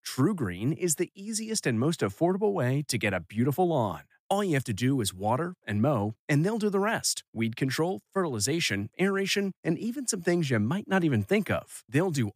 True Green is the easiest and most affordable way to get a beautiful lawn. All you have to do is water and mow, and they'll do the rest: weed control, fertilization, aeration, and even some things you might not even think of. They'll do